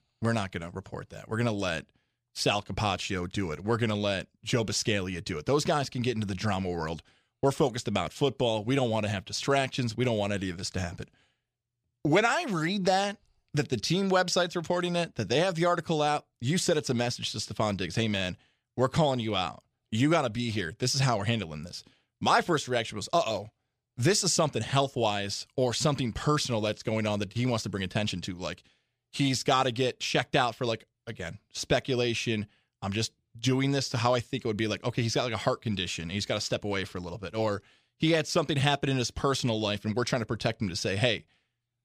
we're not going to report that. We're going to let Sal Capaccio do it. We're going to let Joe Biscaglia do it. Those guys can get into the drama world. We're focused about football. We don't want to have distractions. We don't want any of this to happen. When I read that, that the team website's reporting it, that they have the article out, you said it's a message to Stephon Diggs. Hey, man, we're calling you out. You got to be here. This is how we're handling this. My first reaction was, uh oh this is something health-wise or something personal that's going on that he wants to bring attention to like he's got to get checked out for like again speculation i'm just doing this to how i think it would be like okay he's got like a heart condition and he's got to step away for a little bit or he had something happen in his personal life and we're trying to protect him to say hey